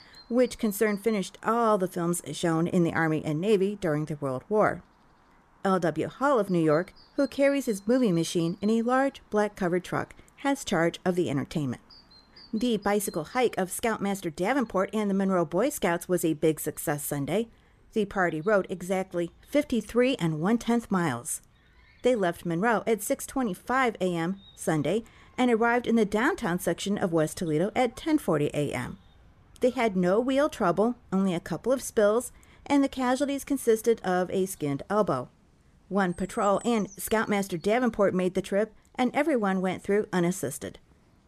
which concern finished all the films shown in the Army and Navy during the World War. L.W. Hall of New York, who carries his movie machine in a large black covered truck, has charge of the entertainment the bicycle hike of scoutmaster davenport and the monroe boy scouts was a big success sunday the party rode exactly fifty three and one tenth miles they left monroe at six twenty five a m sunday and arrived in the downtown section of west toledo at ten forty a m they had no wheel trouble only a couple of spills and the casualties consisted of a skinned elbow one patrol and scoutmaster davenport made the trip and everyone went through unassisted